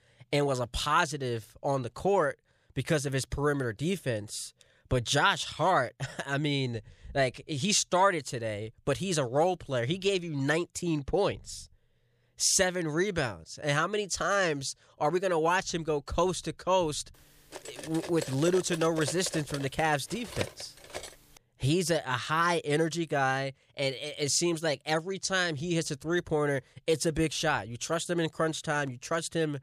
and was a positive on the court because of his perimeter defense. But Josh Hart, I mean, like he started today, but he's a role player. He gave you 19 points, seven rebounds. And how many times are we going to watch him go coast to coast with little to no resistance from the Cavs' defense? He's a high energy guy, and it seems like every time he hits a three pointer, it's a big shot. You trust him in crunch time. You trust him